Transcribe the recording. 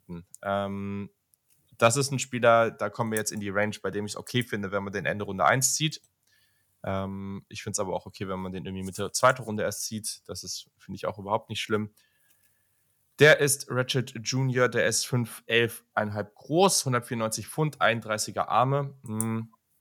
Ähm, das ist ein Spieler, da kommen wir jetzt in die Range, bei dem ich es okay finde, wenn man den Ende Runde 1 zieht. Ähm, ich finde es aber auch okay, wenn man den irgendwie mit der zweiten Runde erst zieht, Das finde ich auch überhaupt nicht schlimm. Der ist Ratchet Jr., der ist 5'11,5 groß, 194 Pfund, 31er Arme.